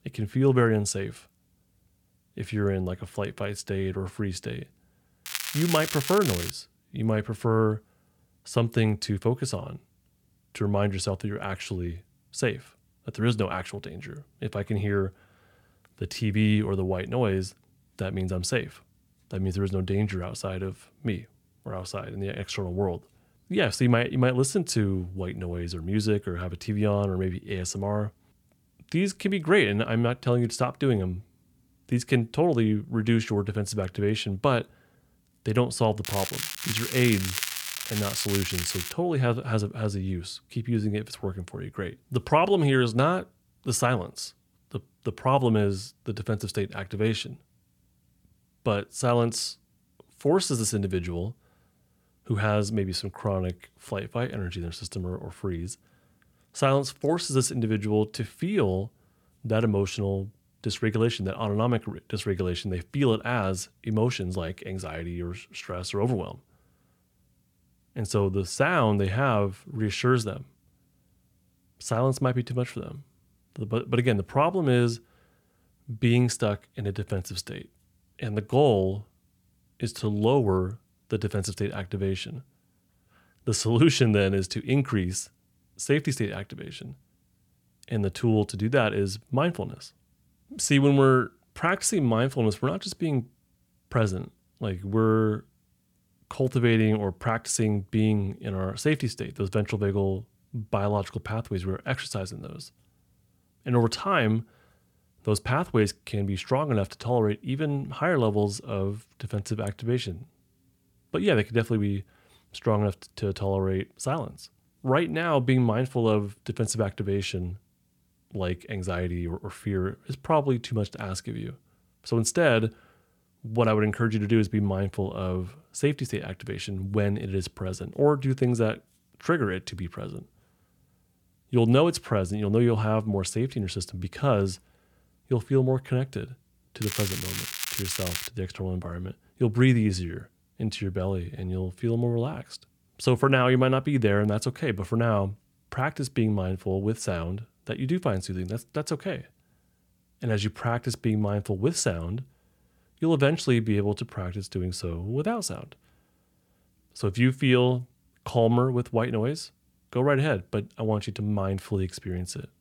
it can feel very unsafe if you're in like a flight fight state or a free state. You might prefer noise. You might prefer something to focus on to remind yourself that you're actually safe, that there is no actual danger. If I can hear, the TV or the white noise, that means I'm safe. That means there is no danger outside of me or outside in the external world. Yeah, so you might, you might listen to white noise or music or have a TV on or maybe ASMR. These can be great, and I'm not telling you to stop doing them. These can totally reduce your defensive activation, but they don't solve the problem. These are aids and not solutions. So totally has has a, has a use. Keep using it if it's working for you. Great. The problem here is not the silence. The problem is the defensive state activation. But silence forces this individual who has maybe some chronic flight fight energy in their system or, or freeze. Silence forces this individual to feel that emotional dysregulation, that autonomic re- dysregulation. They feel it as emotions like anxiety or stress or overwhelm. And so the sound they have reassures them. Silence might be too much for them. But again, the problem is being stuck in a defensive state. And the goal is to lower the defensive state activation. The solution then is to increase safety state activation. And the tool to do that is mindfulness. See, when we're practicing mindfulness, we're not just being present, like we're cultivating or practicing being in our safety state, those ventral vagal biological pathways, we're exercising those. And over time, those pathways can be strong enough to tolerate even higher levels of defensive activation. But yeah, they could definitely be strong enough to tolerate silence. Right now, being mindful of defensive activation, like anxiety or, or fear, is probably too much to ask of you. So instead, what I would encourage you to do is be mindful of safety state activation when it is present or do things that trigger it to be present. You'll know it's present. You'll know you'll have more safety in your system because you'll feel more connected to the present moment, to yourself, to the external environment. You'll breathe easier into your belly and you'll feel more relaxed. So for now, you might not be there and that's okay. But for now, practice being mindful with sound that you do find soothing. That's, that's okay. And as you practice being mindful with sound, you'll eventually be able to practice doing so without sound. So if you feel calmer with white noise, Go right ahead, but I want you to mindfully experience it.